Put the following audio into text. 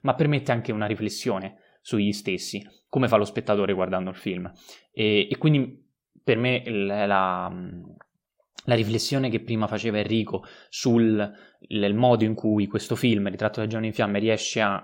ma permette anche una riflessione sugli stessi, come fa lo spettatore guardando il film, e, e quindi per me la, la riflessione che prima faceva Enrico sul modo in cui questo film, Ritratto da Gianni in Fiamme, riesce a, a